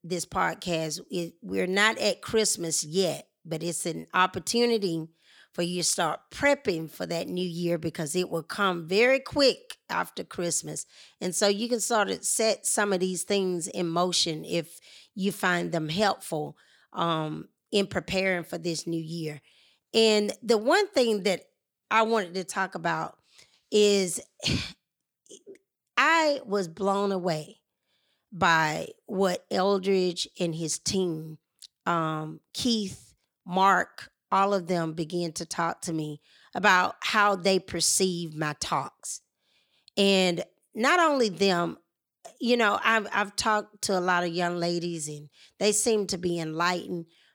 this podcast, it, we're not at Christmas yet, but it's an opportunity for you to start prepping for that new year because it will come very quick after Christmas. And so you can sort of set some of these things in motion if you find them helpful um, in preparing for this new year. And the one thing that I wanted to talk about is I was blown away by what Eldridge and his team, um, Keith, Mark, all of them began to talk to me about how they perceive my talks. And not only them, you know, I've I've talked to a lot of young ladies and they seem to be enlightened,